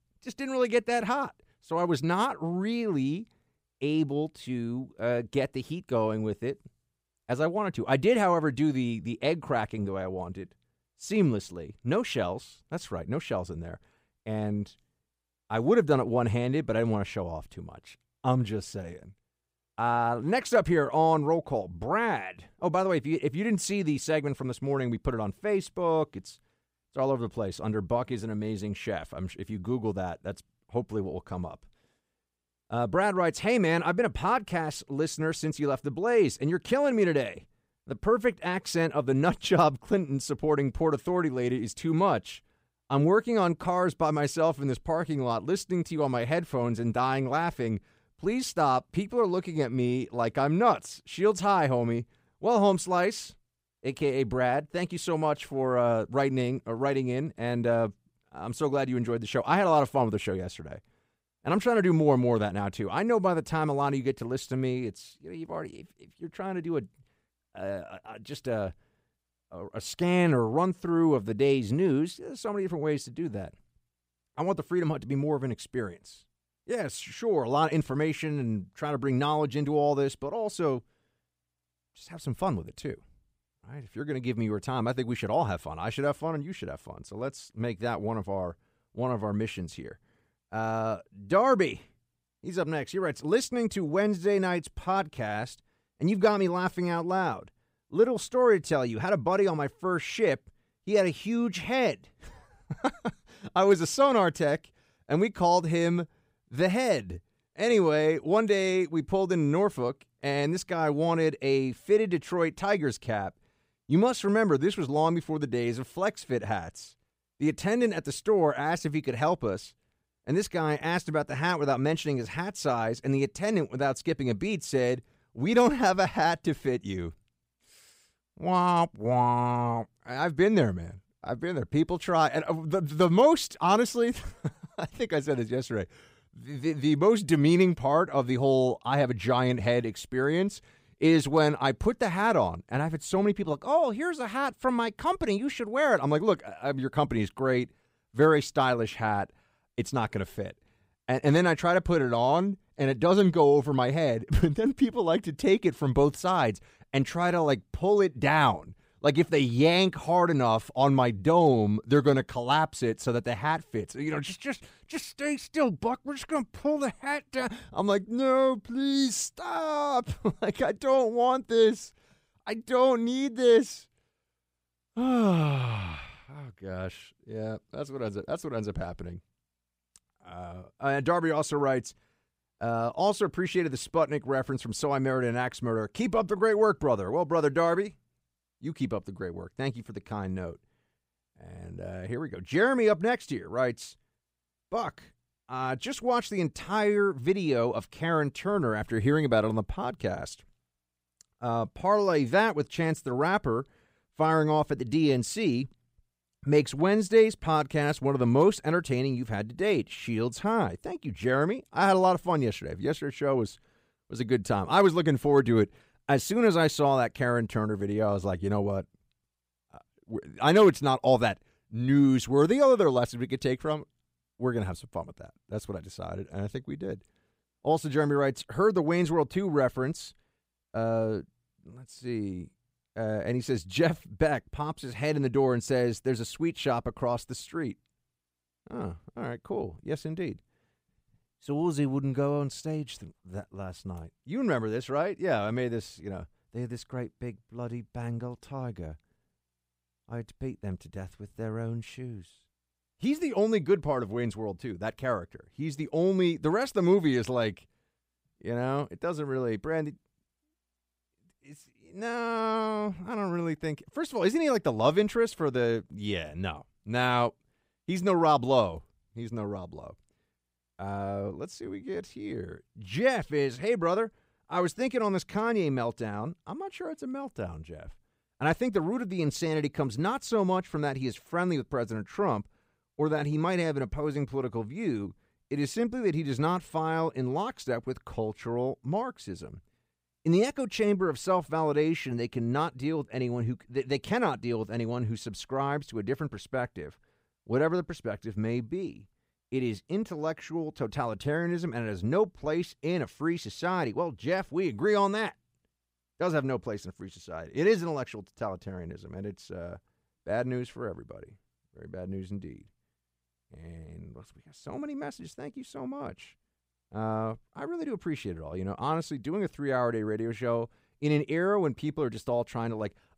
just didn't really get that hot. So I was not really. Able to uh, get the heat going with it as I wanted to. I did, however, do the the egg cracking the way I wanted seamlessly. No shells. That's right, no shells in there. And I would have done it one handed, but I didn't want to show off too much. I'm just saying. Uh, next up here on roll call, Brad. Oh, by the way, if you if you didn't see the segment from this morning, we put it on Facebook. It's it's all over the place. Under Buck is an amazing chef. I'm, if you Google that, that's hopefully what will come up. Uh, Brad writes, hey, man, I've been a podcast listener since you left the blaze and you're killing me today. The perfect accent of the nut job Clinton supporting Port Authority lady is too much. I'm working on cars by myself in this parking lot, listening to you on my headphones and dying laughing. Please stop. People are looking at me like I'm nuts. Shields high, homie. Well, home slice, a.k.a. Brad. Thank you so much for writing uh, or writing in. And uh, I'm so glad you enjoyed the show. I had a lot of fun with the show yesterday. And I'm trying to do more and more of that now too. I know by the time a lot of you get to listen to me, it's you know you've already if, if you're trying to do a, a, a just a, a a scan or run through of the day's news, there's so many different ways to do that. I want the Freedom Hunt to be more of an experience. Yes, sure. A lot of information and trying to bring knowledge into all this, but also just have some fun with it too. All right. If you're going to give me your time, I think we should all have fun. I should have fun and you should have fun. So let's make that one of our one of our missions here. Uh, Darby, he's up next. He writes, listening to Wednesday night's podcast and you've got me laughing out loud. Little story to tell you, had a buddy on my first ship. He had a huge head. I was a sonar tech and we called him the head. Anyway, one day we pulled in Norfolk and this guy wanted a fitted Detroit Tigers cap. You must remember this was long before the days of flex fit hats. The attendant at the store asked if he could help us and this guy asked about the hat without mentioning his hat size and the attendant without skipping a beat said we don't have a hat to fit you wow wow i've been there man i've been there people try and the, the most honestly i think i said this yesterday the, the, the most demeaning part of the whole i have a giant head experience is when i put the hat on and i've had so many people like oh here's a hat from my company you should wear it i'm like look I, I, your company's great very stylish hat it's not going to fit and, and then i try to put it on and it doesn't go over my head but then people like to take it from both sides and try to like pull it down like if they yank hard enough on my dome they're going to collapse it so that the hat fits so, you know just just just stay still buck we're just going to pull the hat down i'm like no please stop like i don't want this i don't need this oh gosh yeah that's what ends up, that's what ends up happening uh, and Darby also writes, uh, also appreciated the Sputnik reference from So I Married an Axe Murder. Keep up the great work, brother. Well, brother Darby, you keep up the great work. Thank you for the kind note. And uh, here we go. Jeremy up next here writes, Buck, uh, just watch the entire video of Karen Turner after hearing about it on the podcast. Uh, parlay that with Chance the Rapper firing off at the DNC makes Wednesday's podcast one of the most entertaining you've had to date. Shields high. Thank you Jeremy. I had a lot of fun yesterday. Yesterday's show was was a good time. I was looking forward to it. As soon as I saw that Karen Turner video, I was like, "You know what? I know it's not all that newsworthy, other lessons we could take from, we're going to have some fun with that." That's what I decided, and I think we did. Also, Jeremy writes, "Heard the Wayne's World 2 reference." Uh, let's see. Uh, and he says jeff beck pops his head in the door and says there's a sweet shop across the street oh all right cool yes indeed so Wolsey wouldn't go on stage th- that last night you remember this right yeah i made this you know. they had this great big bloody bengal tiger i'd beat them to death with their own shoes. he's the only good part of wayne's world too that character he's the only the rest of the movie is like you know it doesn't really Brandy is he, no, I don't really think. First of all, isn't he like the love interest for the. Yeah, no. Now, he's no Rob Lowe. He's no Rob Lowe. Uh, let's see what we get here. Jeff is Hey, brother. I was thinking on this Kanye meltdown. I'm not sure it's a meltdown, Jeff. And I think the root of the insanity comes not so much from that he is friendly with President Trump or that he might have an opposing political view, it is simply that he does not file in lockstep with cultural Marxism. In the echo chamber of self-validation, they cannot deal with anyone who they cannot deal with anyone who subscribes to a different perspective, whatever the perspective may be. It is intellectual totalitarianism, and it has no place in a free society. Well, Jeff, we agree on that. It does have no place in a free society. It is intellectual totalitarianism, and it's uh, bad news for everybody. very bad news indeed. And we have so many messages, thank you so much. Uh, I really do appreciate it all. You know, honestly, doing a three hour day radio show in an era when people are just all trying to, like,